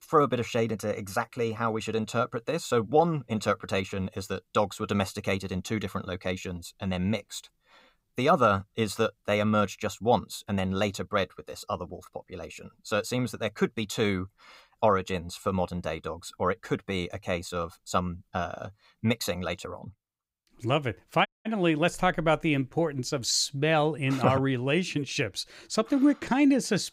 throw a bit of shade into exactly how we should interpret this so one interpretation is that dogs were domesticated in two different locations and then mixed the other is that they emerged just once and then later bred with this other wolf population. So it seems that there could be two origins for modern day dogs, or it could be a case of some uh, mixing later on. Love it. Finally, let's talk about the importance of smell in our relationships. Something we kind of